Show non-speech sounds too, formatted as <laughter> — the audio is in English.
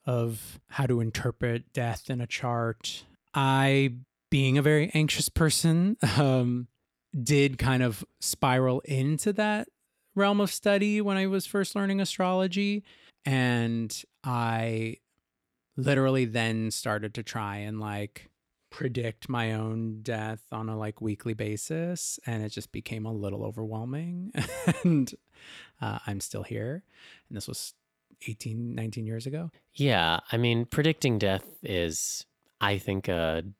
of how to interpret death in a chart. I, being a very anxious person, um, did kind of spiral into that realm of study when I was first learning astrology. And I literally then started to try and like predict my own death on a like weekly basis. And it just became a little overwhelming. <laughs> And uh, I'm still here. And this was. 18, 19 years ago. yeah, i mean, predicting death is, i think, a